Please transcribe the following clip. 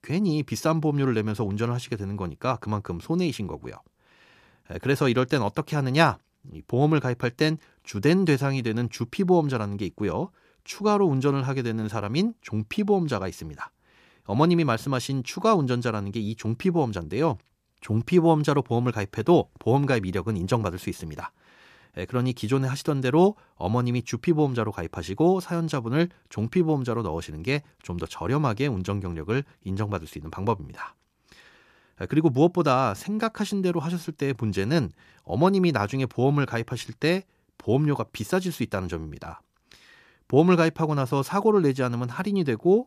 괜히 비싼 보험료를 내면서 운전을 하시게 되는 거니까 그만큼 손해이신 거고요. 그래서 이럴 땐 어떻게 하느냐 보험을 가입할 땐 주된 대상이 되는 주피보험자라는 게 있고요. 추가로 운전을 하게 되는 사람인 종피보험자가 있습니다. 어머님이 말씀하신 추가 운전자라는 게이 종피보험자인데요. 종피보험자로 보험을 가입해도 보험가입 이력은 인정받을 수 있습니다. 그러니 기존에 하시던 대로 어머님이 주피보험자로 가입하시고 사연자분을 종피보험자로 넣으시는 게좀더 저렴하게 운전 경력을 인정받을 수 있는 방법입니다. 그리고 무엇보다 생각하신 대로 하셨을 때의 문제는 어머님이 나중에 보험을 가입하실 때 보험료가 비싸질 수 있다는 점입니다. 보험을 가입하고 나서 사고를 내지 않으면 할인이 되고